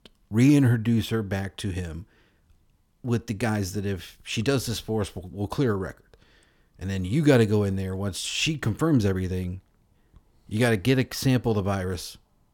reintroduce her back to him, with the guys that if she does this for us, we'll, we'll clear a record. And then you got to go in there once she confirms everything. You got to get a sample of the virus,